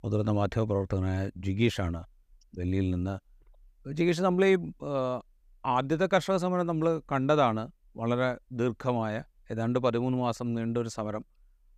മുതിർന്ന മാധ്യമ പ്രവർത്തകനായ ജിഗീഷാണ് ഡൽഹിയിൽ നിന്ന് ജിഗീഷ് ഈ ആദ്യത്തെ കർഷക സമരം നമ്മൾ കണ്ടതാണ് വളരെ ദീർഘമായ ഏതാണ്ട് പതിമൂന്ന് മാസം നീണ്ടൊരു സമരം